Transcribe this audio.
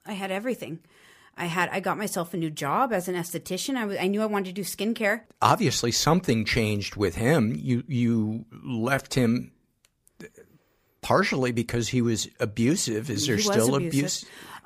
I had everything. I had. I got myself a new job as an esthetician. I, w- I knew I wanted to do skincare. Obviously, something changed with him. You, you left him partially because he was abusive is there he still abuse